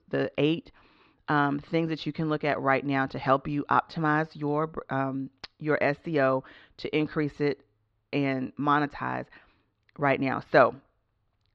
the eight um, things that you can look at right now to help you optimize your um, your SEO to increase it and monetize right now. So,